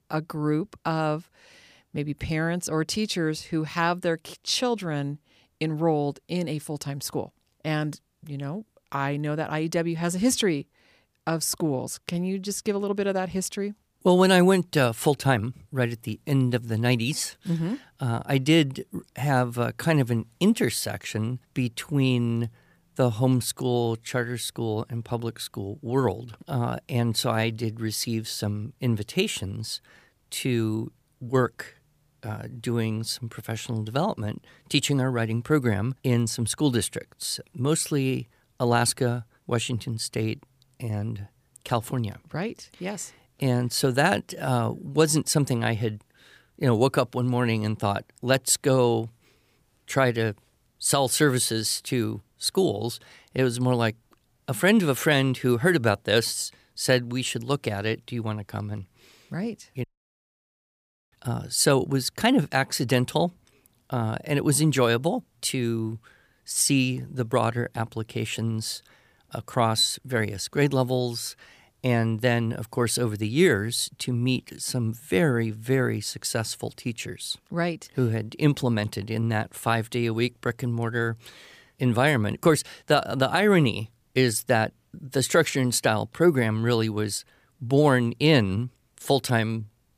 a group of maybe parents or teachers who have their children enrolled in a full time school. And, you know, I know that IEW has a history of schools. Can you just give a little bit of that history? Well, when I went uh, full time right at the end of the 90s, mm-hmm. uh, I did have a kind of an intersection between. The homeschool charter school and public school world uh, and so I did receive some invitations to work uh, doing some professional development teaching our writing program in some school districts mostly Alaska Washington State and California right yes and so that uh, wasn't something I had you know woke up one morning and thought let's go try to sell services to schools it was more like a friend of a friend who heard about this said we should look at it do you want to come and right you uh, so it was kind of accidental uh, and it was enjoyable to see the broader applications across various grade levels and then of course over the years to meet some very very successful teachers right who had implemented in that five day a week brick and mortar environment of course the the irony is that the structure and style program really was born in full-time